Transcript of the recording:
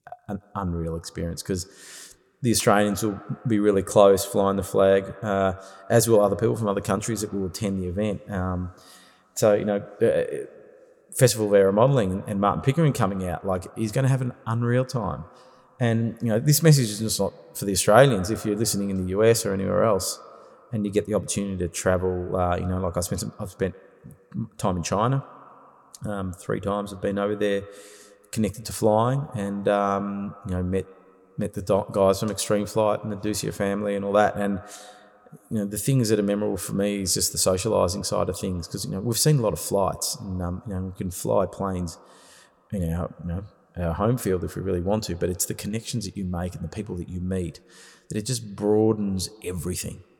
an unreal experience because the Australians will be really close flying the flag, uh, as will other people from other countries that will attend the event. Um, so, you know. Uh, festival of air modeling and Martin Pickering coming out like he's going to have an unreal time. And you know, this message is just not for the Australians if you're listening in the US or anywhere else and you get the opportunity to travel uh you know like I spent some, I've spent time in China. Um, three times I've been over there connected to flying and um, you know met met the guys from Extreme Flight and the Duce family and all that and you know, the things that are memorable for me is just the socializing side of things because, you know, we've seen a lot of flights and um, you know, we can fly planes in our, you know, our home field if we really want to, but it's the connections that you make and the people that you meet that it just broadens everything.